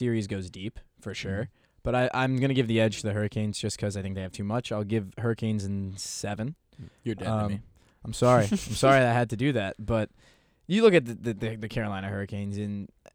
goes deep for sure. Mm-hmm. But I am gonna give the edge to the Hurricanes just because I think they have too much. I'll give Hurricanes in seven. You're dead um, to me. I'm sorry. I'm sorry I had to do that. But you look at the the, the the Carolina Hurricanes and